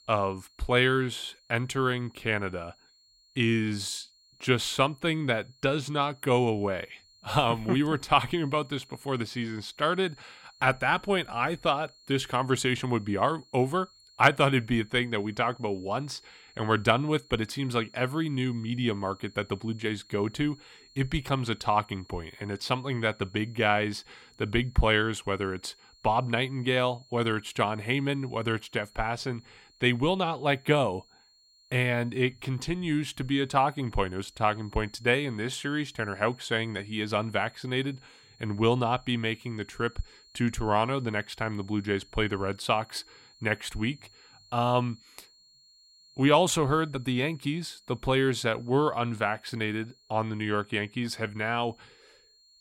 of players entering Canada is just something that does not go away. Um, we were talking about this before the season started. At that point, I thought this conversation would be our, over. I thought it'd be a thing that we talked about once and we're done with, but it seems like every new media market that the Blue Jays go to, it becomes a talking point. And it's something that the big guys, the big players, whether it's Bob Nightingale, whether it's John Heyman, whether it's Jeff Passan, they will not let go. And it continues to be a talking point. It was a talking point today in this series. Tanner Houck saying that he is unvaccinated and will not be making the trip to Toronto the next time the Blue Jays play the Red Sox next week. Um, we also heard that the Yankees, the players that were unvaccinated on the New York Yankees, have now